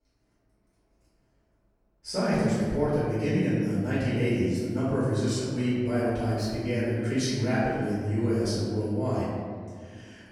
scientists report that beginning in the 1980s the number of resistant weed biotypes began increasing rapidly in the us and worldwide